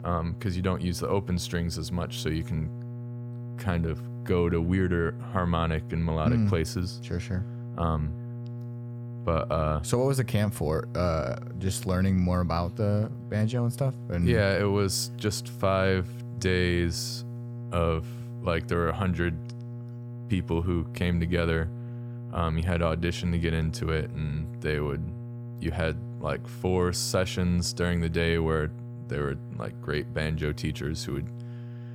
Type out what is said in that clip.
um because you don't use the open strings as much so you can kind of go to weirder harmonic and melodic mm. places sure sure um but uh so what was the camp for uh just learning more about the banjo and stuff and yeah it was just five days of like there were a hundred people who came together um you had to audition to get into it and they would you had like four sessions during the day where there were like great banjo teachers who would